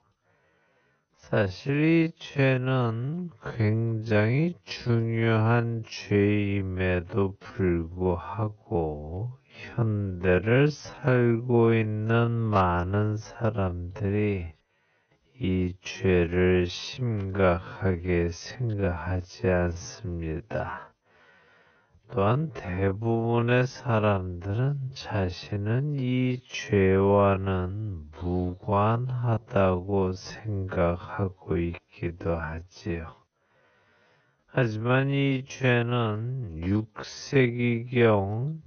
사실 이 죄는 굉장히 중요한 죄임에도 불구하고 현대를 살고 있는 많은 사람들이 이 죄를 심각하게 생각하지 않습니다. 또한 대부분의 사람들은 자신은 이 죄와는 무관하다고 생각하고 있기도 하지요. 하지만 이 죄는 6세기경